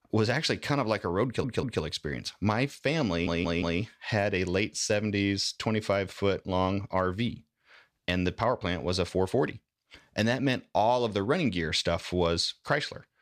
was actually kind of like a roadkill experience my family had a late 70s 25 foot long rv and the power plant was a 440 and that meant all of the running gear stuff was chrysler